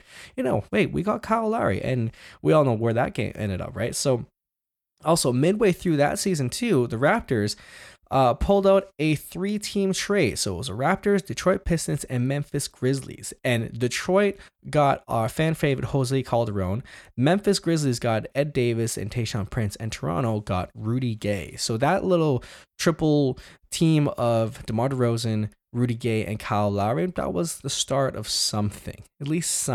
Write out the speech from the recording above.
you know, wait, we got Kyle Lowry, and we all know where that game ended up, right? So also midway through that season, too, the Raptors. Uh, pulled out a three-team trade, so it was a Raptors, Detroit Pistons, and Memphis Grizzlies. And Detroit got our fan favorite Jose Calderon. Memphis Grizzlies got Ed Davis and TaShawn Prince, and Toronto got Rudy Gay. So that little triple team of DeMar DeRozan. Rudy Gay and Kyle Lowry—that was the start of something, at least